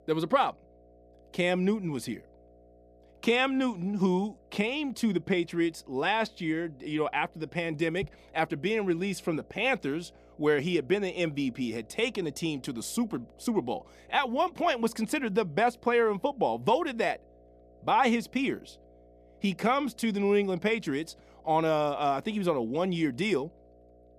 there was a problem. Cam Newton was here. Cam Newton, who came to the Patriots last year, you know, after the pandemic, after being released from the Panthers, where he had been the MVP, had taken the team to the Super Super Bowl. At one point, was considered the best player in football, voted that by his peers. He comes to the New England Patriots on a, uh, I think he was on a one-year deal.